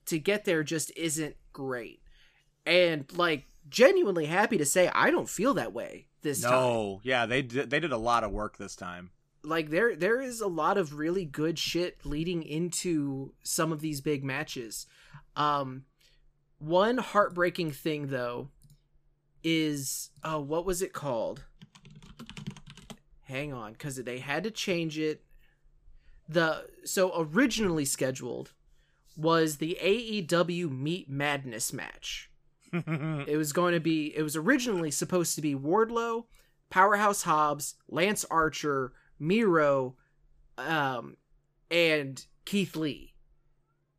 to get there just isn't great. And like genuinely happy to say I don't feel that way this no. time. No, yeah, they d- they did a lot of work this time. Like there there is a lot of really good shit leading into some of these big matches. Um one heartbreaking thing though is uh what was it called? Hang on, because they had to change it. The so originally scheduled was the AEW Meet Madness match. it was going to be. It was originally supposed to be Wardlow, Powerhouse Hobbs, Lance Archer, Miro, um, and Keith Lee.